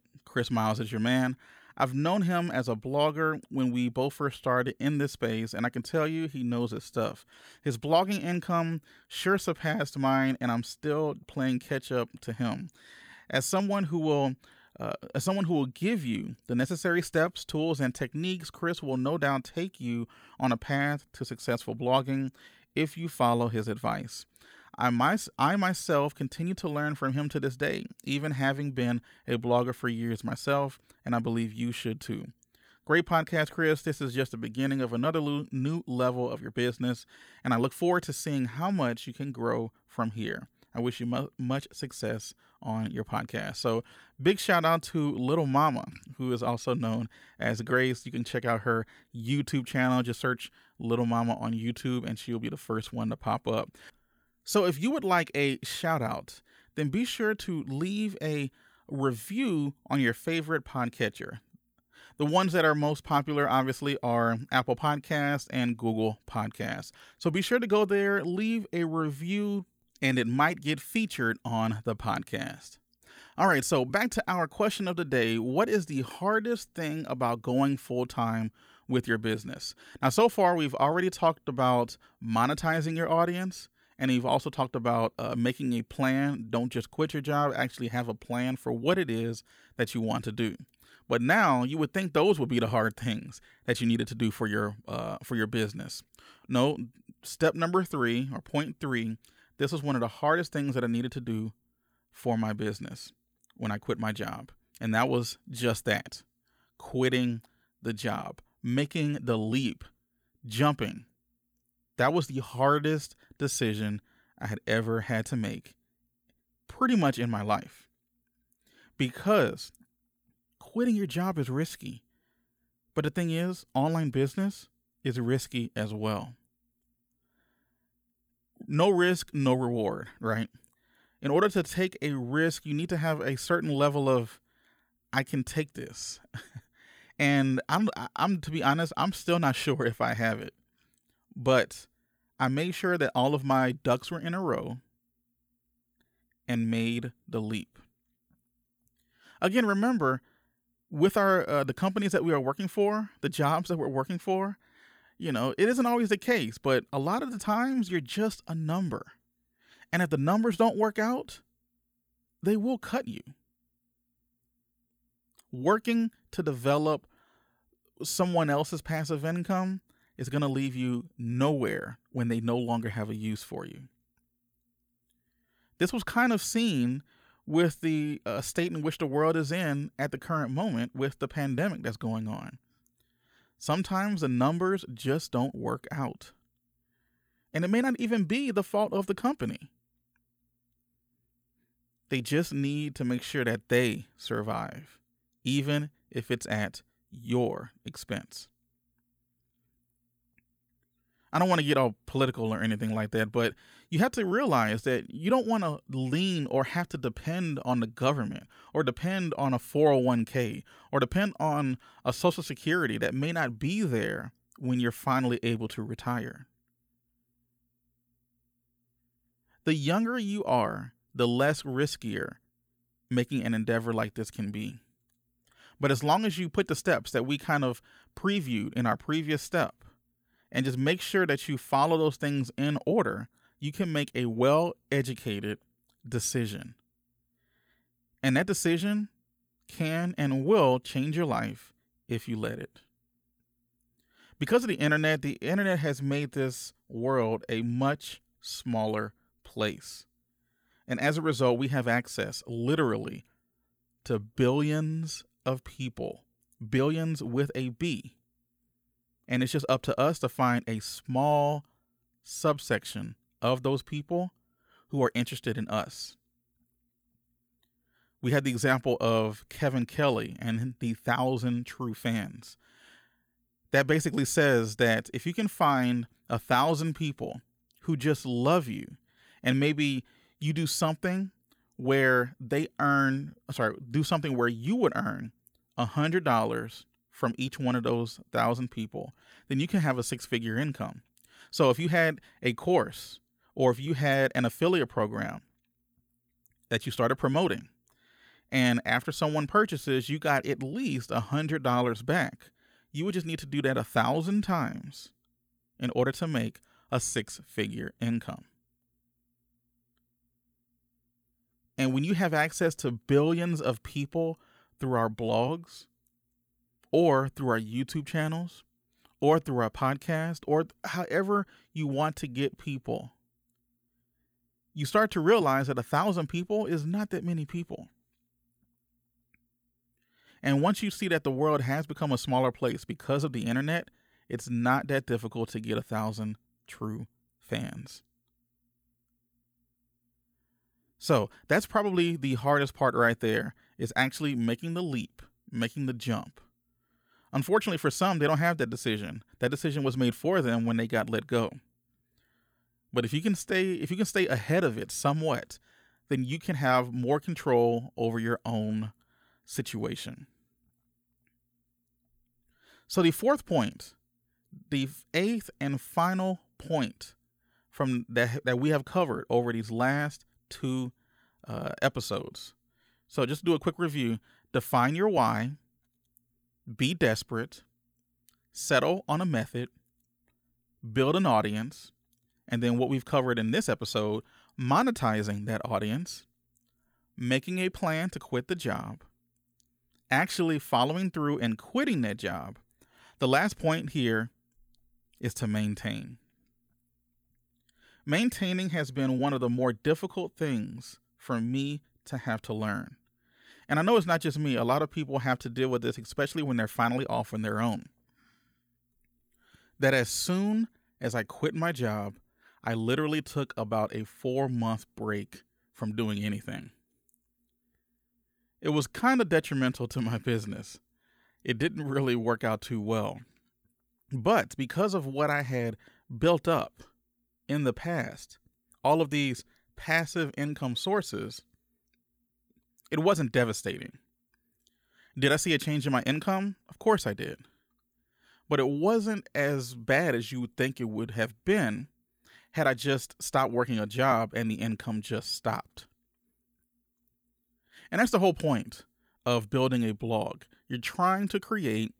Chris Miles is your man. I've known him as a blogger when we both first started in this space, and I can tell you he knows his stuff. His blogging income sure surpassed mine, and I'm still playing catch up to him. As someone who will, uh, as someone who will give you the necessary steps, tools, and techniques, Chris will no doubt take you on a path to successful blogging." If you follow his advice, I myself continue to learn from him to this day, even having been a blogger for years myself, and I believe you should too. Great podcast, Chris. This is just the beginning of another new level of your business, and I look forward to seeing how much you can grow from here. I wish you much success on your podcast. So, big shout out to Little Mama, who is also known as Grace. You can check out her YouTube channel. Just search Little Mama on YouTube, and she'll be the first one to pop up. So, if you would like a shout out, then be sure to leave a review on your favorite podcatcher. The ones that are most popular, obviously, are Apple Podcasts and Google Podcasts. So, be sure to go there, leave a review and it might get featured on the podcast all right so back to our question of the day what is the hardest thing about going full time with your business now so far we've already talked about monetizing your audience and you've also talked about uh, making a plan don't just quit your job actually have a plan for what it is that you want to do but now you would think those would be the hard things that you needed to do for your, uh, for your business no step number three or point three this was one of the hardest things that I needed to do for my business when I quit my job. And that was just that quitting the job, making the leap, jumping. That was the hardest decision I had ever had to make pretty much in my life. Because quitting your job is risky. But the thing is, online business is risky as well. No risk, no reward, right? In order to take a risk, you need to have a certain level of I can take this. and I'm I'm to be honest, I'm still not sure if I have it. But I made sure that all of my ducks were in a row and made the leap. Again, remember with our uh, the companies that we are working for, the jobs that we're working for, you know, it isn't always the case, but a lot of the times you're just a number. And if the numbers don't work out, they will cut you. Working to develop someone else's passive income is going to leave you nowhere when they no longer have a use for you. This was kind of seen with the state in which the world is in at the current moment with the pandemic that's going on. Sometimes the numbers just don't work out. And it may not even be the fault of the company. They just need to make sure that they survive, even if it's at your expense. I don't want to get all political or anything like that, but you have to realize that you don't want to lean or have to depend on the government or depend on a 401k or depend on a social security that may not be there when you're finally able to retire. The younger you are, the less riskier making an endeavor like this can be. But as long as you put the steps that we kind of previewed in our previous step, and just make sure that you follow those things in order, you can make a well educated decision. And that decision can and will change your life if you let it. Because of the internet, the internet has made this world a much smaller place. And as a result, we have access literally to billions of people, billions with a B and it's just up to us to find a small subsection of those people who are interested in us we had the example of kevin kelly and the thousand true fans that basically says that if you can find a thousand people who just love you and maybe you do something where they earn sorry do something where you would earn a hundred dollars from each one of those thousand people, then you can have a six figure income. So if you had a course or if you had an affiliate program that you started promoting, and after someone purchases, you got at least $100 back, you would just need to do that a thousand times in order to make a six figure income. And when you have access to billions of people through our blogs, or through our YouTube channels, or through our podcast, or th- however you want to get people, you start to realize that a thousand people is not that many people. And once you see that the world has become a smaller place because of the internet, it's not that difficult to get a thousand true fans. So that's probably the hardest part right there, is actually making the leap, making the jump. Unfortunately, for some, they don't have that decision. That decision was made for them when they got let go. But if you can stay, if you can stay ahead of it somewhat, then you can have more control over your own situation. So the fourth point, the eighth and final point from that that we have covered over these last two uh, episodes. So just do a quick review. Define your why. Be desperate, settle on a method, build an audience, and then what we've covered in this episode monetizing that audience, making a plan to quit the job, actually following through and quitting that job. The last point here is to maintain. Maintaining has been one of the more difficult things for me to have to learn. And I know it's not just me. A lot of people have to deal with this, especially when they're finally off on their own. That as soon as I quit my job, I literally took about a four month break from doing anything. It was kind of detrimental to my business. It didn't really work out too well. But because of what I had built up in the past, all of these passive income sources, it wasn't devastating. Did I see a change in my income? Of course I did. But it wasn't as bad as you would think it would have been had I just stopped working a job and the income just stopped. And that's the whole point of building a blog. You're trying to create